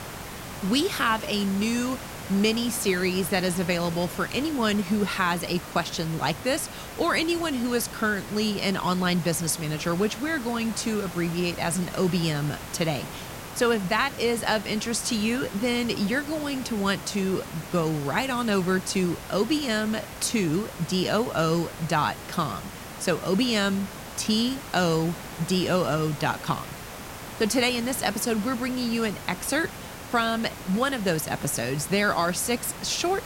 We have a new mini series that is available for anyone who has a question like this, or anyone who is currently an online business manager, which we're going to abbreviate as an OBM today so if that is of interest to you then you're going to want to go right on over to obm2doo.com so obm2doo.com so today in this episode we're bringing you an excerpt from one of those episodes there are six short